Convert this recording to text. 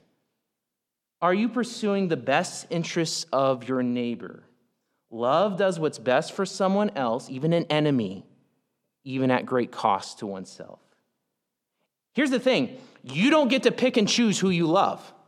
Are you pursuing the best interests of your neighbor? Love does what's best for someone else, even an enemy, even at great cost to oneself. Here's the thing you don't get to pick and choose who you love.